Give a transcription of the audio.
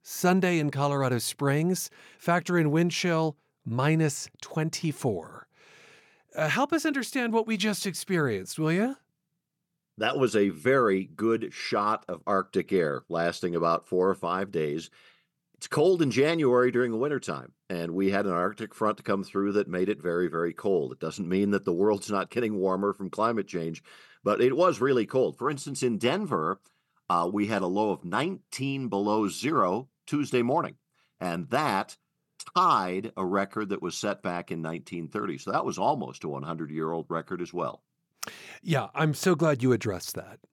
sunday in colorado springs. factor in wind chill, minus 24. Uh, help us understand what we just experienced, will you? that was a very good shot of arctic air, lasting about four or five days. it's cold in january during the winter time, and we had an arctic front to come through that made it very, very cold. it doesn't mean that the world's not getting warmer from climate change, but it was really cold. for instance, in denver, uh, we had a low of 19 below zero. Tuesday morning. And that tied a record that was set back in 1930. So that was almost a 100 year old record as well. Yeah, I'm so glad you addressed that